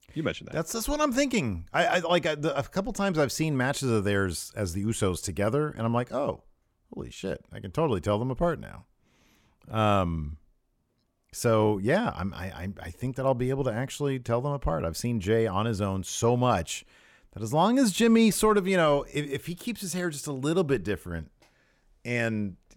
You mentioned that. That's that's what I'm thinking. I, I like I, the, a couple times I've seen matches of theirs as the Uso's together. And I'm like, Oh, holy shit. I can totally tell them apart now. Um, so yeah, I'm I I think that I'll be able to actually tell them apart. I've seen Jay on his own so much that as long as Jimmy sort of, you know, if, if he keeps his hair just a little bit different and,